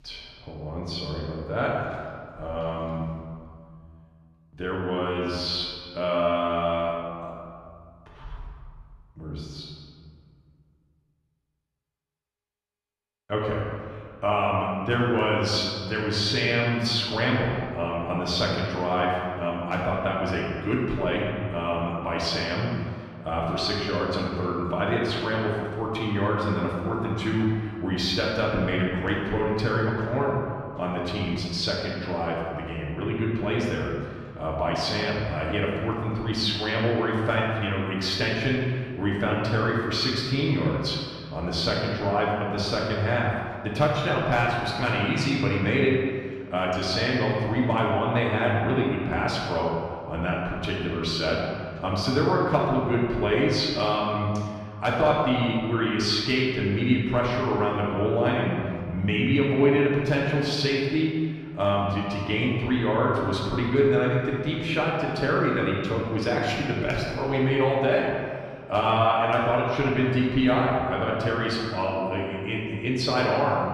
Hold on. Sorry about that. There was uh, uh where's okay. Um, there was there was Sam scramble um, on the second drive. Um, I thought that was a good play um, by Sam uh, for six yards on a third and five. He had a scramble for fourteen yards and then a fourth and two where he stepped up and made a great throw to Terry McLaurin. On the team's second drive of the game, really good plays there uh, by Sam. Uh, he had a fourth and three scramble where he, fa- you know, extension where he found Terry for 16 yards on the second drive of the second half. The touchdown pass was kind of easy, but he made it uh, to Samuel three by one. They had really good pass pro on that particular set. Um, so there were a couple of good plays. Um, I thought the where he escaped immediate pressure around the goal line and maybe avoided a potential safety um, to, to gain three yards was pretty good and then I think the deep shot to Terry that he took was actually the best throw he made all day uh, and I thought it should have been DPI. I thought Terry's uh, inside arm